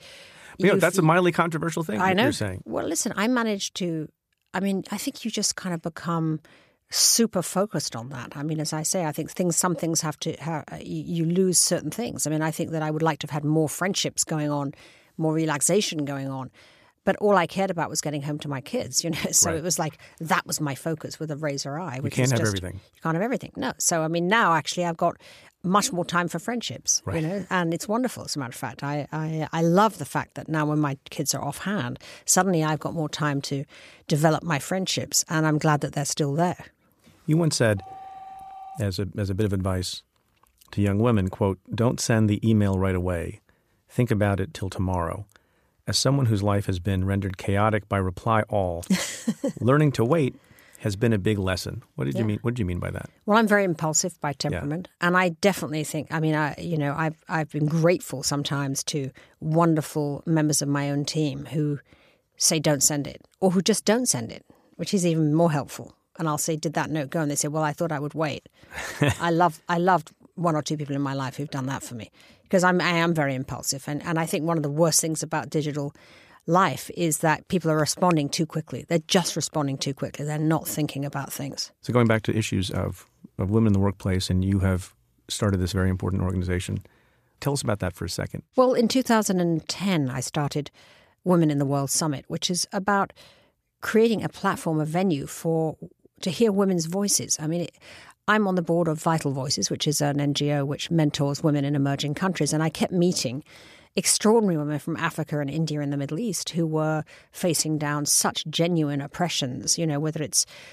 you you know, that's feel, a mildly controversial thing I know. that you're saying. Well, listen, I managed to. I mean, I think you just kind of become super focused on that. I mean, as I say, I think things, some things have to. You lose certain things. I mean, I think that I would like to have had more friendships going on, more relaxation going on. But all I cared about was getting home to my kids, you know? So right. it was like that was my focus with a razor eye. Which you can't is have just, everything. You can't have everything. No. So, I mean, now actually, I've got. Much more time for friendships. Right. You know? And it's wonderful. As a matter of fact, I, I I love the fact that now when my kids are offhand, suddenly I've got more time to develop my friendships and I'm glad that they're still there. You once said, as a, as a bit of advice to young women, quote, don't send the email right away. Think about it till tomorrow. As someone whose life has been rendered chaotic by reply all learning to wait has been a big lesson. What did yeah. you mean what did you mean by that? Well, I'm very impulsive by temperament, yeah. and I definitely think I mean I you know, I I've, I've been grateful sometimes to wonderful members of my own team who say don't send it or who just don't send it, which is even more helpful. And I'll say did that note go and they say well, I thought I would wait. I love I loved one or two people in my life who've done that for me because I'm I am very impulsive and and I think one of the worst things about digital life is that people are responding too quickly they're just responding too quickly they're not thinking about things so going back to issues of of women in the workplace and you have started this very important organization tell us about that for a second well in 2010 i started women in the world summit which is about creating a platform a venue for to hear women's voices i mean i'm on the board of vital voices which is an ngo which mentors women in emerging countries and i kept meeting extraordinary women from Africa and India and in the Middle East who were facing down such genuine oppressions you know whether it's